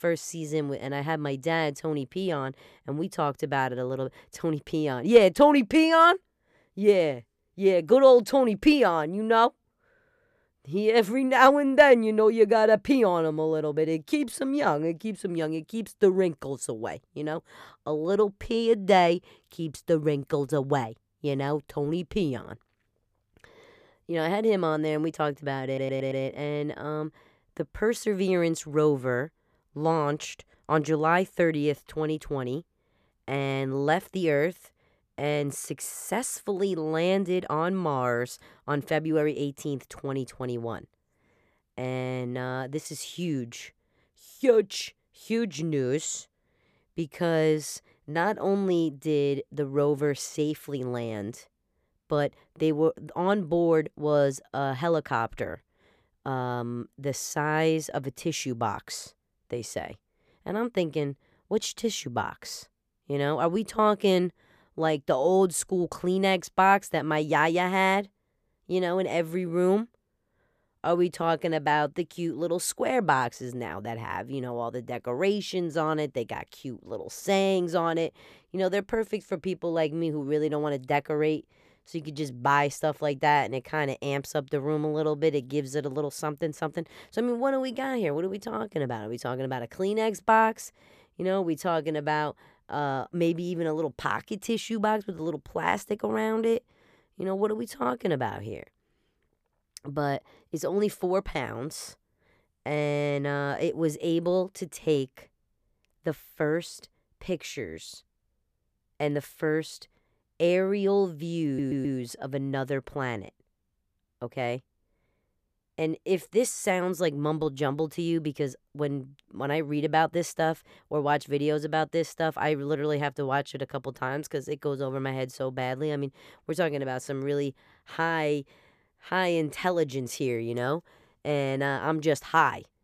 season with, and i had my dad tony P on, and we talked about it a little bit tony peon yeah tony peon yeah yeah good old tony peon you know he, every now and then, you know, you gotta pee on him a little bit. It keeps him young, it keeps him young, it keeps the wrinkles away, you know? A little pee a day keeps the wrinkles away. You know, Tony totally peon. You know, I had him on there and we talked about it, and um the Perseverance rover launched on july thirtieth, twenty twenty, and left the Earth and successfully landed on Mars on February eighteenth, twenty twenty one and uh, this is huge huge huge news because not only did the rover safely land but they were on board was a helicopter um, the size of a tissue box they say and i'm thinking which tissue box you know are we talking like the old school kleenex box that my yaya had you know in every room are we talking about the cute little square boxes now that have, you know, all the decorations on it? They got cute little sayings on it. You know, they're perfect for people like me who really don't want to decorate. So you could just buy stuff like that and it kind of amps up the room a little bit. It gives it a little something, something. So, I mean, what do we got here? What are we talking about? Are we talking about a Kleenex box? You know, are we talking about uh, maybe even a little pocket tissue box with a little plastic around it? You know, what are we talking about here? but it's only 4 pounds and uh, it was able to take the first pictures and the first aerial views of another planet okay and if this sounds like mumble jumble to you because when when i read about this stuff or watch videos about this stuff i literally have to watch it a couple times cuz it goes over my head so badly i mean we're talking about some really high High intelligence here, you know, and uh, I'm just high,